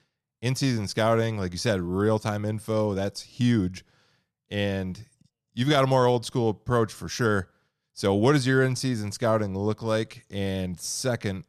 in season scouting, like you said, real time info—that's huge. And you've got a more old school approach for sure. So, what does your in season scouting look like? And second,